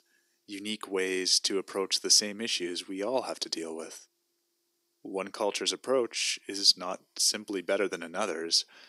Unique ways to approach the same issues we all have to deal with. One culture's approach is not simply better than another's.